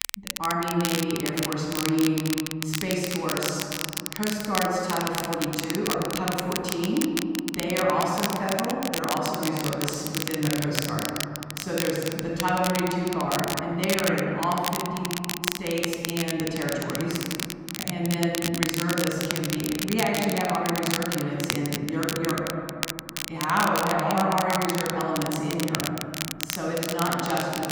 Army, Navy, Air Force, Marine, Space Force, Coast Guard's Title Forty Two or Title Fourteen. They are also federal. They're also reservists within the Coast Guard. So there's the Title Thirty Two Guard, and they are in all fifty states and the territories. Okay. And then reservists can be. We actually have Army Reserve units in Europe how yeah, okay. there are army reserve elements in europe so it is not just